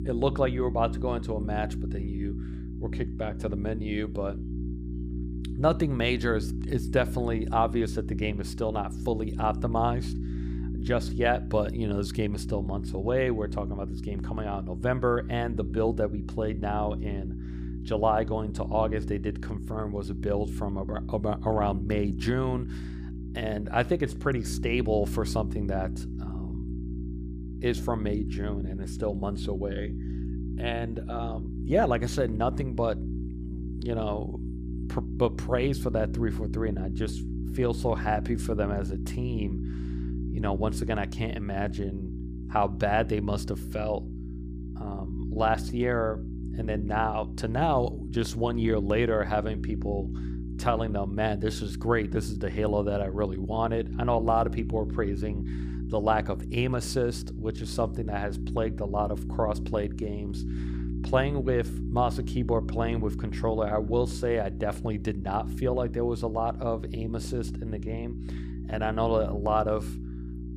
it looked like you were about to go into a match but then you were kicked back to the menu but nothing major is it's definitely obvious that the game is still not fully optimized just yet but you know this game is still months away we're talking about this game coming out in November and the build that we played now in July going to August they did confirm was a build from around May June and I think it's pretty stable for something that um is from May June and it's still months away and um yeah like I said nothing but you know pr- but praise for that 343 and I just feel so happy for them as a team you know once again I can't imagine how bad they must have felt um last year and then now to now just one year later having people telling them man this is great this is the halo that i really wanted i know a lot of people are praising the lack of aim assist which is something that has plagued a lot of cross-played games playing with and keyboard playing with controller i will say i definitely did not feel like there was a lot of aim assist in the game and i know that a lot of